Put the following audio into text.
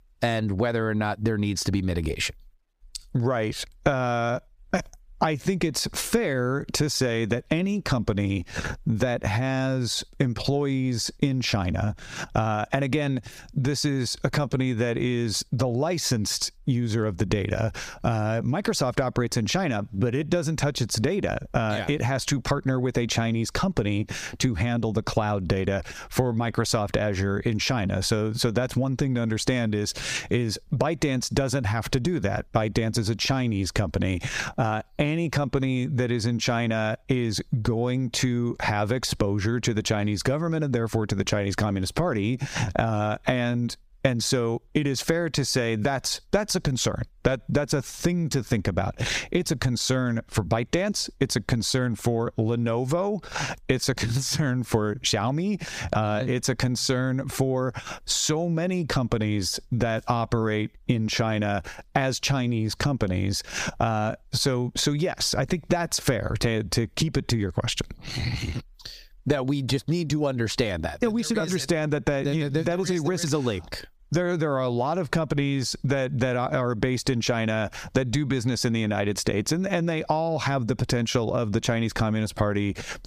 and whether or not there needs to be mitigation? Right. Uh I think it's fair to say that any company that has employees in China, uh, and again, this is a company that is the licensed user of the data. Uh, Microsoft operates in China, but it doesn't touch its data. Uh, yeah. It has to partner with a Chinese company to handle the cloud data for Microsoft Azure in China. So, so that's one thing to understand: is is ByteDance doesn't have to do that. ByteDance is a Chinese company. Uh, any company that is in China is going to have exposure to the Chinese government and therefore to the Chinese Communist Party, uh, and and, and so it is fair to say that's that's a concern that that's a thing to think about. It's a concern for ByteDance. It's a concern for Lenovo. It's a concern for Xiaomi. Uh, it's a concern for so many companies that operate in China as Chinese companies. Uh, so so yes, I think that's fair to to keep it to your question. That we just need to understand that. that yeah, we should understand a, that that you, there, there, that there is a risk. There. Is a link. There, there are a lot of companies that, that are based in China that do business in the United States, and, and they all have the potential of the Chinese Communist Party